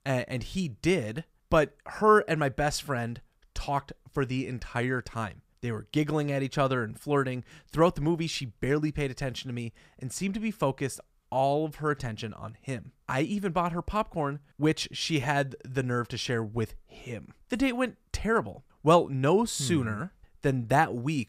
and he did, but her and my best friend talked for the entire time. They were giggling at each other and flirting. Throughout the movie, she barely paid attention to me and seemed to be focused all of her attention on him. I even bought her popcorn, which she had the nerve to share with him. The date went terrible. Well, no sooner hmm. than that week,